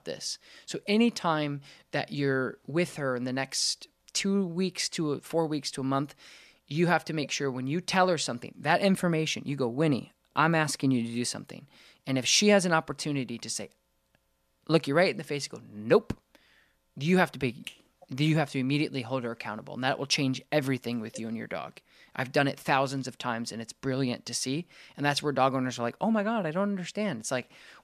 this. So anytime that you're with her in the next two weeks to a, four weeks to a month, you have to make sure when you tell her something, that information, you go, Winnie, I'm asking you to do something. And if she has an opportunity to say, look you right in the face, go, nope, you have to be, do you have to immediately hold her accountable? And that will change everything with you and your dog. I've done it thousands of times and it's brilliant to see. And that's where dog owners are like, oh my God, I don't understand. It's like,